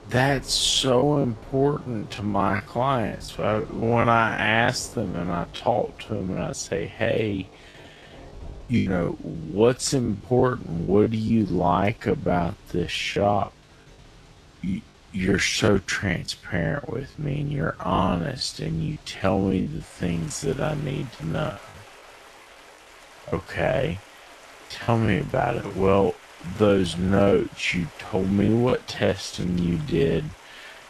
That's so important to my clients. When I ask them and I talk to them and I say, "Hey, you know, what's important? What do you like about this shop? You're so transparent with me and you're honest and you tell me the things that I need to know." Okay? tell me about it well those notes you told me what testing you did